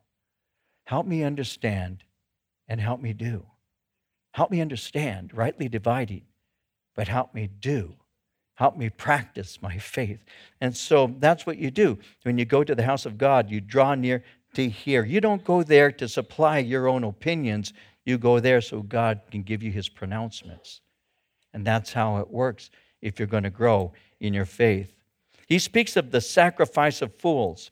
Help me understand, and help me do. Help me understand, rightly dividing, but help me do. Help me practice my faith. And so that's what you do. When you go to the house of God, you draw near to hear. You don't go there to supply your own opinions. You go there so God can give you his pronouncements. And that's how it works if you're going to grow in your faith. He speaks of the sacrifice of fools.